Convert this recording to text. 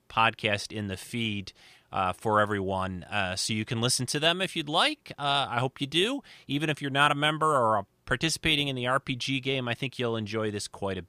podcast in the feed uh, for everyone, uh, so you can listen to them if you'd like. Uh, I hope you do, even if you're not a member or a Participating in the RPG game, I think you'll enjoy this quite a